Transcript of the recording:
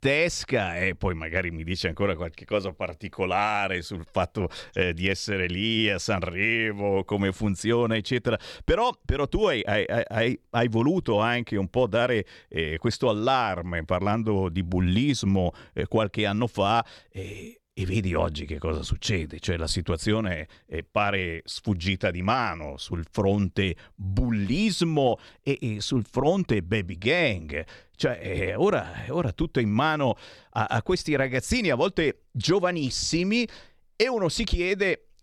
E eh, poi magari mi dice ancora qualche cosa particolare sul fatto eh, di essere lì a Sanrevo, come funziona, eccetera. Però, però tu hai, hai, hai, hai voluto anche un po' dare eh, questo allarme parlando di bullismo eh, qualche anno fa. Eh, e vedi oggi che cosa succede, cioè la situazione è pare sfuggita di mano sul fronte bullismo e, e sul fronte baby gang. Cioè è ora è ora tutto in mano a, a questi ragazzini, a volte giovanissimi, e uno si chiede,